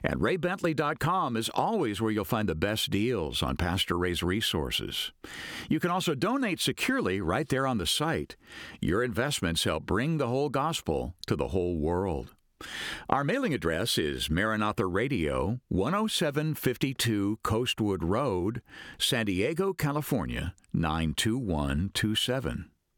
And raybentley.com is always where you'll find the best deals on Pastor Ray's resources. You can also donate securely right there on the site. Your investments help bring the whole gospel to the whole world our mailing address is maranatha radio 10752 coastwood road san diego california 92127